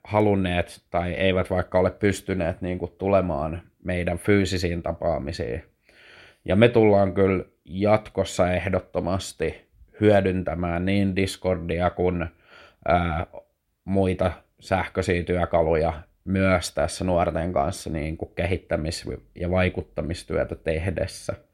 halunneet tai eivät vaikka ole pystyneet niin kuin tulemaan meidän fyysisiin tapaamisiin. Ja me tullaan kyllä jatkossa ehdottomasti hyödyntämään niin Discordia kuin ää, muita sähköisiä työkaluja myös tässä nuorten kanssa niin kuin kehittämis- ja vaikuttamistyötä tehdessä.